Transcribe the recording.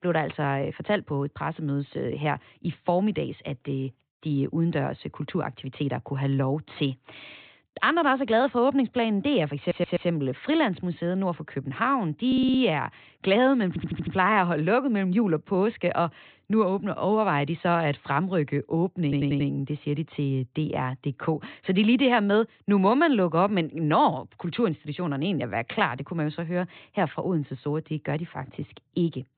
der altså fortalt på et pressemøde her i formiddags, at de, de udendørs kulturaktiviteter kunne have lov til. Andre, der er så glade for åbningsplanen, det er for eksempel Frilandsmuseet nord for København. De er glade, men plejer at holde lukket mellem jul og påske, og nu åbner åbne overveje de så at fremrykke åbningen, det siger de til DR.dk. Så det er lige det her med, nu må man lukke op, men når kulturinstitutionerne egentlig er klar, det kunne man jo så høre her fra Odense, så det gør de faktisk ikke.